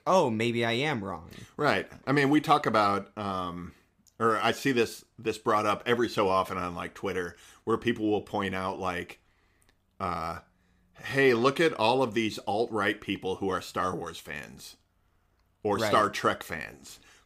"Oh, maybe I am wrong right. I mean, we talk about um or I see this this brought up every so often on like Twitter where people will point out like uh. Hey, look at all of these alt right people who are Star Wars fans or right. Star Trek fans